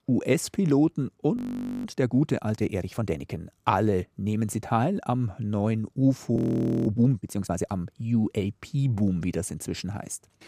US-Piloten und der gute alte Erich von Däniken. Alle nehmen sie teil am neuen UFO-Boom bzw. am UAP-Boom, wie das inzwischen heißt.